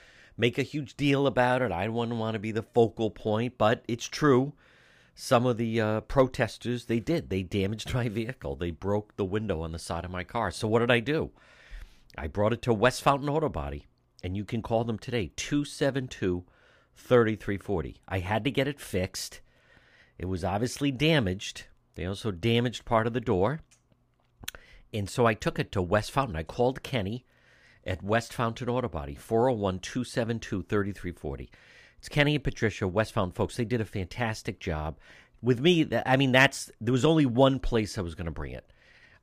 make a huge deal about it. I wouldn't want to be the focal point, but it's true. Some of the uh, protesters, they did. They damaged my vehicle. They broke the window on the side of my car. So, what did I do? I brought it to West Fountain Auto Body, and you can call them today 272 3340. I had to get it fixed. It was obviously damaged. They also damaged part of the door. And so, I took it to West Fountain. I called Kenny at West Fountain Auto Body 401 272 3340. Kenny and Patricia, West Fountain folks, they did a fantastic job. With me, I mean that's there was only one place I was going to bring it.